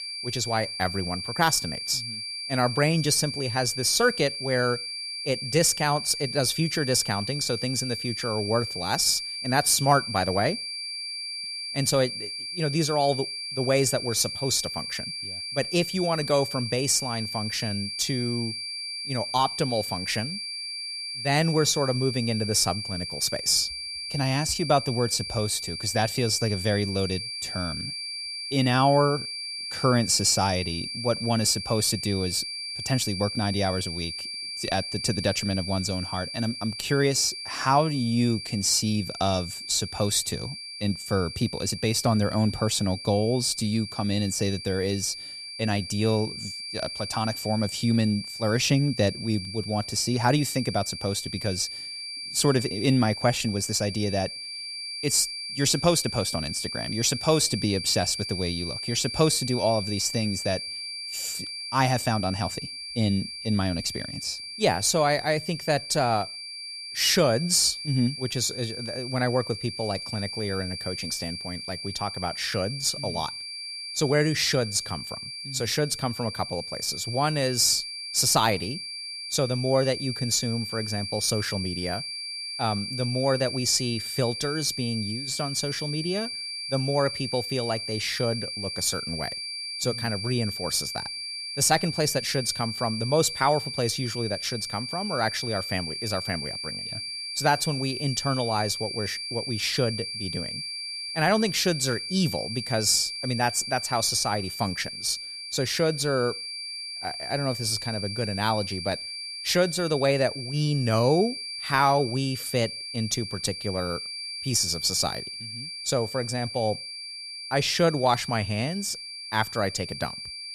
which is why everyone procrastinates. Mm-hmm. And our brain just simply has this circuit where it discounts, it does future discounting, so things in the future are worth less, and that's smart, by the way. And so it, it, you know, these are all the the ways that we're supposed to function yeah. but if you want to go from baseline function to you know optimal function then we're sort of moving into the subclinical space can i ask you about the word supposed to because that feels like a very loaded term in our current society what one is supposed to do is potentially work 90 hours a week at the, to the detriment of one's own heart and i'm, I'm curious how do you conceive of supposed to and for people is it based on their own personal goals do you come in and say that there is an ideal a platonic form of human flourishing that we would want to see how do you think about supposed to because sort of in my question was this idea that it's you're supposed to post on instagram you're supposed to be obsessed with the way you look you're supposed to do all of these things that f- i have found unhealthy in in my own experience yeah so i i think that uh Shoulds, mm-hmm. which is, is when I work with people like clinically or in a coaching standpoint, like we talk about shoulds mm-hmm. a lot. So, where do shoulds come from? Mm-hmm. So, shoulds come from a couple of places. One is society. So, the more that you consume, for example, social media, um, the more that we see filters being used on social media, the more people feel like they should look a certain way. So, mm-hmm. it kind of reinforces that. The second place that shoulds come from, the most powerful place usually that shoulds come from, or actually our family, is our family upbringing. Yeah. So that's when we internalize what, we're sh- what we should be doing. And I don't think shoulds are evil, because, I mean that's, that's how society functions. So shoulds are I, I don't know if this is kind of a good analogy, but shoulds are the way that we know how we fit into particular pieces of society. Mm-hmm. So, for example, I should wash my hands after I take a dump.